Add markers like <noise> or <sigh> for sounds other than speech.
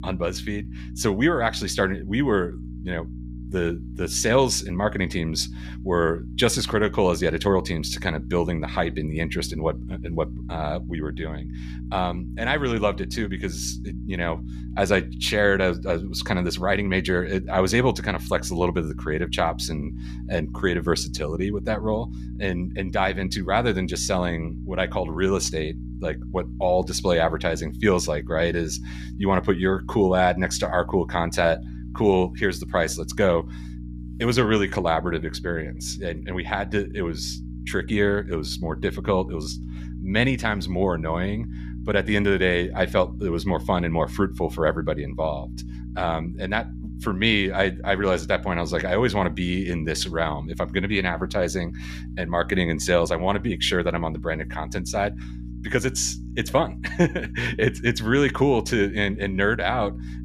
on buzzfeed so we were actually starting we were you know the, the sales and marketing teams were just as critical as the editorial teams to kind of building the hype and the interest in what in what uh, we were doing, um, and I really loved it too because it, you know as I shared I, I was kind of this writing major it, I was able to kind of flex a little bit of the creative chops and and creative versatility with that role and, and dive into rather than just selling what I called real estate like what all display advertising feels like right is you want to put your cool ad next to our cool content. Cool, here's the price, let's go. It was a really collaborative experience. And, and we had to, it was trickier, it was more difficult, it was many times more annoying. But at the end of the day, I felt it was more fun and more fruitful for everybody involved. Um, and that, for me, I, I realized at that point, I was like, I always want to be in this realm. If I'm going to be in advertising and marketing and sales, I want to be sure that I'm on the branded content side because it's, it's fun. <laughs> it's it's really cool to and, and nerd out